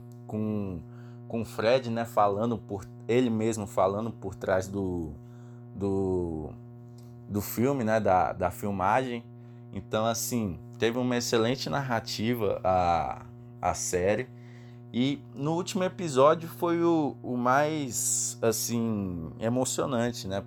com com o Fred, né, falando por ele mesmo falando por trás do, do, do filme, né, da, da filmagem. Então, assim, teve uma excelente narrativa a, a série e no último episódio foi o o mais assim emocionante, né,